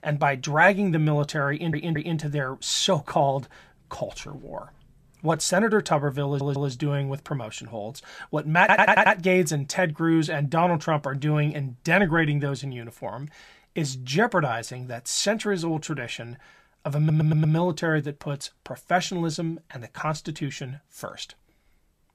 and by dragging the military into their so called culture war. What Senator Tuberville is doing with promotion holds, what Matt Gaetz and Ted Gruz and Donald Trump are doing in denigrating those in uniform, is jeopardizing that centuries old tradition of a military that puts professionalism and the Constitution first.